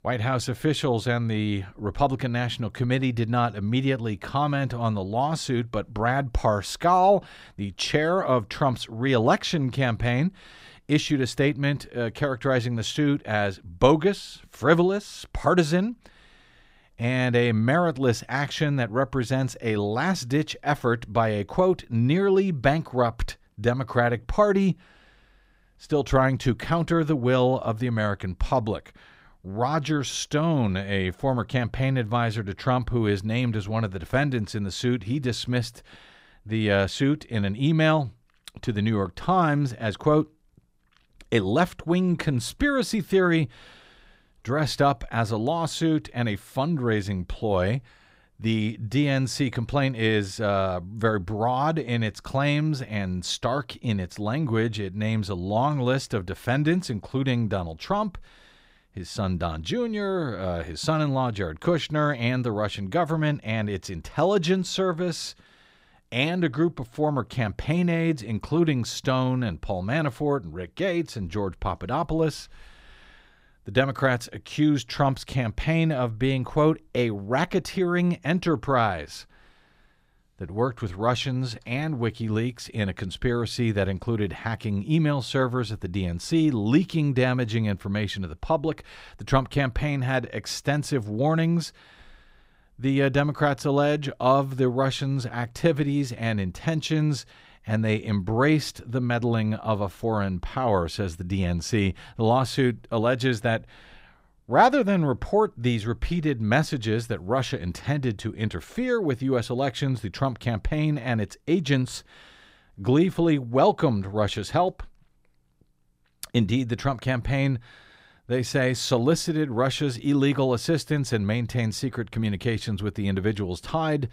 White House officials and the Republican National Committee did not immediately comment on the lawsuit, but Brad Pascal, the chair of Trump's reelection campaign, issued a statement uh, characterizing the suit as bogus, frivolous, partisan, and a meritless action that represents a last ditch effort by a quote, nearly bankrupt Democratic Party still trying to counter the will of the American public roger stone a former campaign advisor to trump who is named as one of the defendants in the suit he dismissed the uh, suit in an email to the new york times as quote a left-wing conspiracy theory dressed up as a lawsuit and a fundraising ploy the dnc complaint is uh, very broad in its claims and stark in its language it names a long list of defendants including donald trump his son Don Jr., uh, his son in law Jared Kushner, and the Russian government and its intelligence service, and a group of former campaign aides, including Stone and Paul Manafort, and Rick Gates and George Papadopoulos. The Democrats accused Trump's campaign of being, quote, a racketeering enterprise. That worked with Russians and WikiLeaks in a conspiracy that included hacking email servers at the DNC, leaking damaging information to the public. The Trump campaign had extensive warnings, the Democrats allege, of the Russians' activities and intentions, and they embraced the meddling of a foreign power, says the DNC. The lawsuit alleges that. Rather than report these repeated messages that Russia intended to interfere with U.S. elections, the Trump campaign and its agents gleefully welcomed Russia's help. Indeed, the Trump campaign, they say, solicited Russia's illegal assistance and maintained secret communications with the individuals tied